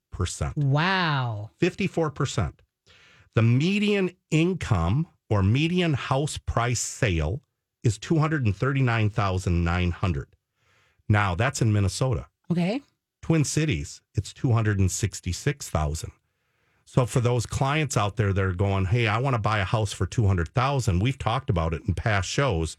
Wow. 54%. The median income or median house price sale. Is $239,900. Now that's in Minnesota. Okay. Twin Cities, it's 266000 So for those clients out there that are going, hey, I wanna buy a house for $200,000, we have talked about it in past shows.